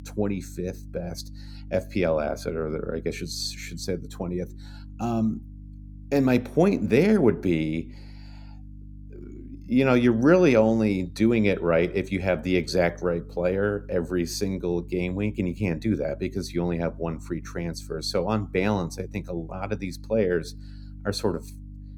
twenty fifth best FPL asset, or I guess should should say the twentieth. Um, and my point there would be. You know, you're really only doing it right if you have the exact right player every single game week, and you can't do that because you only have one free transfer. So, on balance, I think a lot of these players are sort of